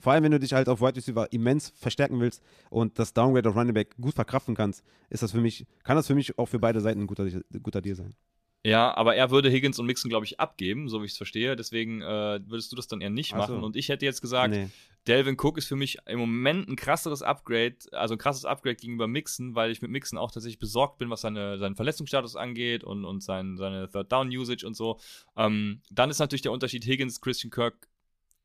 vor allem, wenn du dich halt auf White über immens verstärken willst und das Downgrade auf Running Back gut verkraften kannst, ist das für mich, kann das für mich auch für beide Seiten ein guter, guter Deal sein. Ja, aber er würde Higgins und Mixon, glaube ich, abgeben, so wie ich es verstehe. Deswegen äh, würdest du das dann eher nicht so. machen. Und ich hätte jetzt gesagt, nee. Delvin Cook ist für mich im Moment ein krasseres Upgrade, also ein krasses Upgrade gegenüber Mixon, weil ich mit Mixon auch tatsächlich besorgt bin, was seine, seinen Verletzungsstatus angeht und, und sein, seine Third-Down-Usage und so. Ähm, dann ist natürlich der Unterschied Higgins, Christian Kirk,